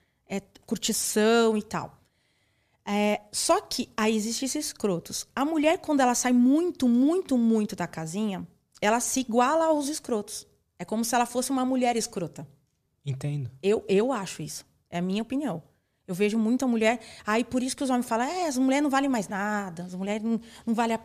é curtição e tal. É, só que aí existem esses escrotos. A mulher, quando ela sai muito, muito, muito da casinha, ela se iguala aos escrotos. É como se ela fosse uma mulher escrota. Entendo. Eu, eu acho isso. É a minha opinião. Eu vejo muita mulher, aí ah, por isso que os homens falam, eh, as mulheres não valem mais nada, as mulheres não, não vale a